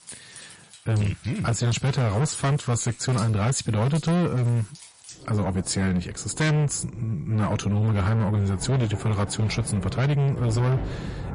mhm. Als sie dann später herausfand, was Sektion 31 bedeutete, ähm, also offiziell nicht Existenz, eine autonome geheime Organisation, die die Föderation schützen und verteidigen äh, soll,